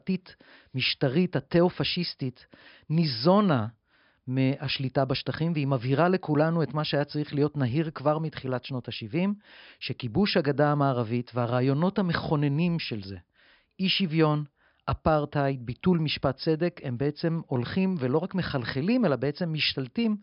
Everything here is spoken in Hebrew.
משטרית, התיאו-פשיסטית, ניזונה מהשליטה בשטחים והיא מבהירה לכולנו את מה שהיה צריך להיות נהיר כבר מתחילת שנות ה-70, שכיבוש הגדה המערבית והרעיונות המכוננים של זה, אי שוויון, אפרטהייד, ביטול משפט צדק, הם בעצם הולכים ולא רק מחלחלים, אלא בעצם משתלטים